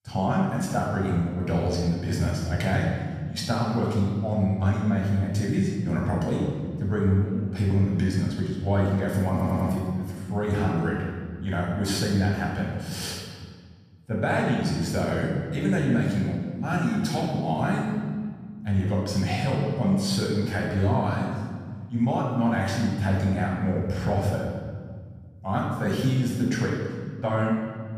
time and start bringing more dollars in the business. Okay. You start working on money making activities if you're doing it properly to bring more people in the business, which is why you can go from 150 to 300. You know, we've seen that happen. The bad news is though, even though you're making more money top line and you've got some help on certain KPIs, you might not actually be taking out more profit. Right? So here's the trick. Don't